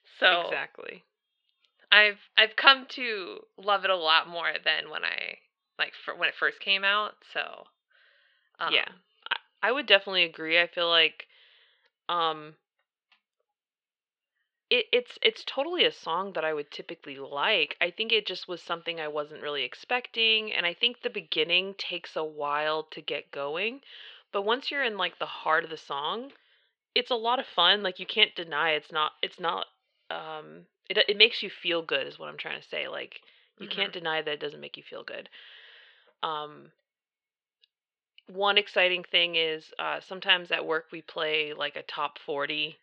so exactly i've i've come to love it a lot more than when i like for when it first came out so um yeah i, I would definitely agree i feel like um it, it's it's totally a song that I would typically like I think it just was something I wasn't really expecting and I think the beginning takes a while to get going but once you're in like the heart of the song, it's a lot of fun like you can't deny it's not it's not um it, it makes you feel good is what I'm trying to say like you mm-hmm. can't deny that it doesn't make you feel good um one exciting thing is uh sometimes at work we play like a top 40